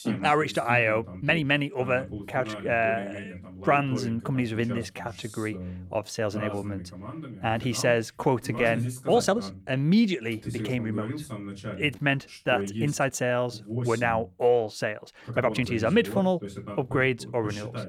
mm-hmm. Outreach.io, many many other uh, brands and companies within this category of sales enablement. And he says, quote again, all sellers immediately became remote. It meant that inside sales. Were now all sales. Whether opportunities are mid funnel upgrades or renewals.